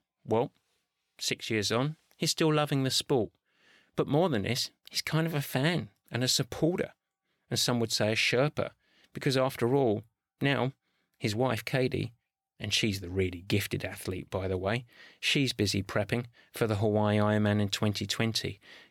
Well, six years on, he's still loving the sport, but more than this, he's kind of a fan and a supporter, and some would say a sherpa, because after all, now his wife, Katie. And she's the really gifted athlete, by the way. She's busy prepping for the Hawaii Ironman in 2020.